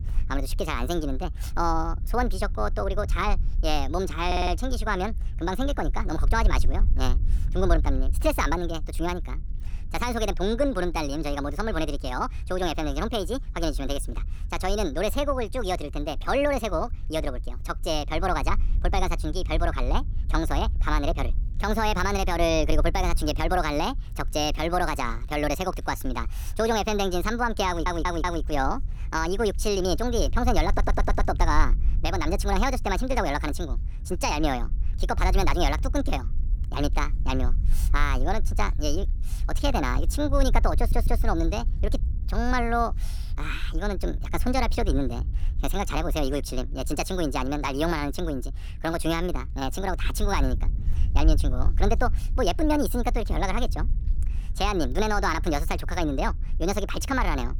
아무래도 쉽게 잘안 생기는데, 어, 소원 비셨고, 또 그리고 잘, 예, 몸잘 챙기시고 하면 금방 생길 거니까 너무 걱정하지 마시고요. 예. 둥근 보름 달님 스트레스 안 받는 게또 중요하니까. 자, 사연 소개된 동근 보름 달님 저희가 모두 선물 보내드릴게요. 조우종 FM 냉전 홈페이지 확인해 주시면 되겠습니다. 자, 저희는 노래 세 곡을 쭉 이어 드릴 텐데, 별 노래 세곡 이어 들어 볼게요. 적재 별 보러 가자, 볼빨간 사춘기 별 보러 갈래, 경서의 밤하늘의 별을 경서의 밤하늘의 별을 그리고 볼빨간 사춘기의 별 보러 갈래? 적재의 별 보러 가자. 별 노래 세곡 듣고 왔습니다. 조종 FM 댕진 3부 함께하고 있고요. 어 2967님이 쫑디 평소엔 연락도 없다가 매번 남자친구랑 헤어졌을 때만 힘들다고 연락하는 친구. 진짜 얄미워요. 기껏 받아주면 나중에 연락 뚝 끊겨요. 얄밉다. 얄미워. 아, 이거는 진짜 예이 예. 어떻게 해야 되나. 이거 친구니까 또 어쩔 수는 없는데, 이렇게 정말로, 아, 이거는 좀 약간 손절할 필요도 있는데, 그냥 생각 잘 해보세요. 2967님. 예, 진짜 친구인지 아니면 날 이용만 하는 친구인지. 그런 거 중요합니다. 예, 친구라고 다 친구가 아니니까. 얄미운 친구. 그런데 또뭐 예쁜 면이 있으니까 또 이렇게 연락을 하겠죠. 제아님 눈에 넣어도 안 아픈 6살 조카가 있는데요. 요 녀석이 발칙한 말을 하네요.